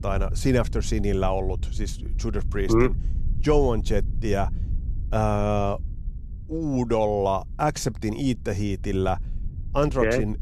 Sin After Sinillä ollut, siis Judas Priestin, Joan mm. Joe jettia, äh, Uudolla, Acceptin Eat Androxin okay.